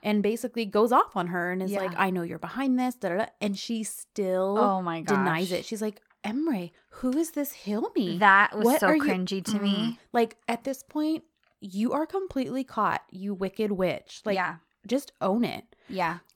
And basically goes off on her and is yeah. like, I know you're behind this. Da, da, da. And she still oh my denies it. She's like, Emre, who is this Hilmi? That was what so cringy you- to mm-hmm. me. Like at this point, you are completely caught, you wicked witch. Like yeah. just own it. Yeah.